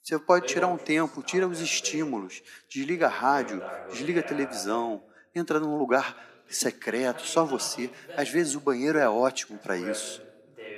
pode tirar um tempo, tira os estímulos, desliga a rádio, desliga a televisão, entra num lugar secreto só você às vezes o banheiro é ótimo para isso